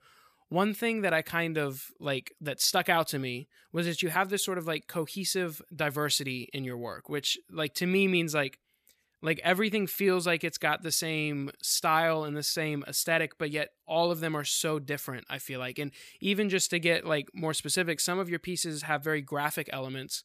one thing that I kind of like that stuck out to me was that you have this sort of like cohesive diversity in your work, which like to me means like, like everything feels like it's got the same style and the same aesthetic, but yet all of them are so different. I feel like, and even just to get like more specific, some of your pieces have very graphic elements,